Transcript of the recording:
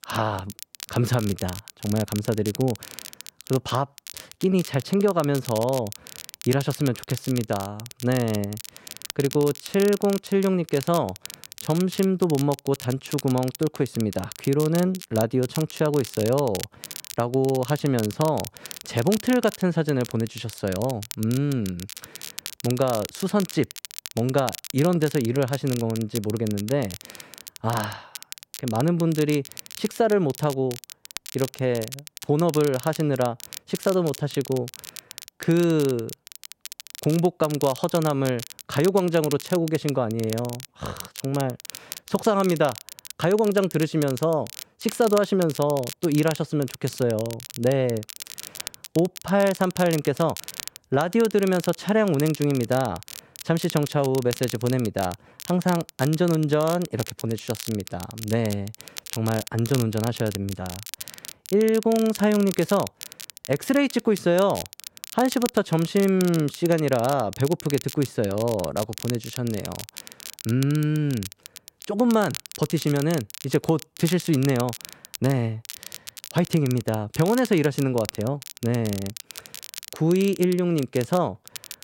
아, 감사합니다. 정말 감사드리고. 그래도 밥 끼니 잘 챙겨가면서 일하셨으면 좋겠습니다. 네. 그리고 7076님께서 점심도 못 먹고 단추구멍 뚫고 있습니다. 귀로는 라디오 청취하고 있어요. 라고 하시면서 재봉틀 같은 사진을 보내주셨어요. 음, 뭔가 수선집, 뭔가 이런 데서 일을 하시는 건지 모르겠는데, 아, 많은 분들이 식사를 못하고 이렇게 본업을 하시느라 식사도 못하시고 그 공복감과 허전함을 가요광장으로 채우고 계신 거 아니에요. 하, 아, 정말 속상합니다. 가요광장 들으시면서 식사도 하시면서 또 일하셨으면 좋겠어요. 네. 5838님께서 라디오 들으면서 차량 운행 중입니다. 잠시 정차 후 메시지 보냅니다. 항상 안전 운전 이렇게 보내 주셨습니다. 네. 정말 안전 운전하셔야 됩니다. 1 0 4용님께서 엑스레이 찍고 있어요. 1시부터 점심 시간이라 배고프게 듣고 있어요라고 보내 주셨네요. 음. 조금만 버티시면 이제 곧 드실 수 있네요. 네. 화이팅입니다. 병원에서 일하시는 것 같아요. 네. 9216님께서